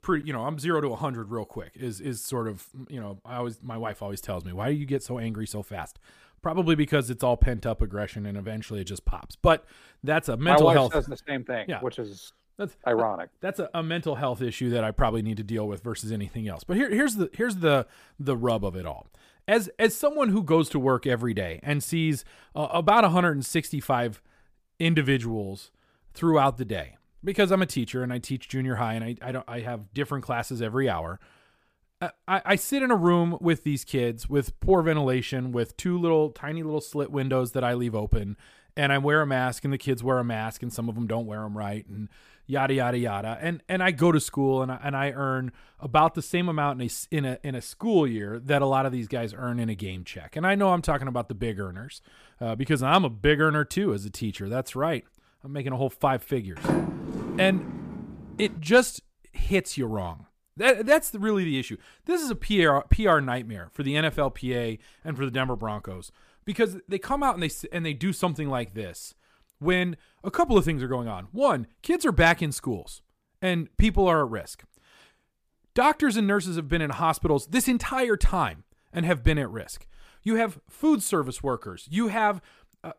pretty you know I'm zero to a 100 real quick is is sort of you know I always my wife always tells me why do you get so angry so fast probably because it's all pent up aggression and eventually it just pops but that's a mental my wife health my the same thing yeah. which is that's ironic that's a, a mental health issue that I probably need to deal with versus anything else but here here's the here's the the rub of it all as as someone who goes to work every day and sees uh, about 165 individuals throughout the day because I'm a teacher and I teach junior high and I, I, don't, I have different classes every hour. I, I sit in a room with these kids with poor ventilation, with two little, tiny little slit windows that I leave open, and I wear a mask, and the kids wear a mask, and some of them don't wear them right, and yada, yada, yada. And, and I go to school and I, and I earn about the same amount in a, in, a, in a school year that a lot of these guys earn in a game check. And I know I'm talking about the big earners uh, because I'm a big earner too as a teacher. That's right. I'm making a whole five figures. And it just hits you wrong. That, that's really the issue. This is a PR, PR nightmare for the NFLPA and for the Denver Broncos because they come out and they and they do something like this when a couple of things are going on. One, kids are back in schools and people are at risk. Doctors and nurses have been in hospitals this entire time and have been at risk. You have food service workers. You have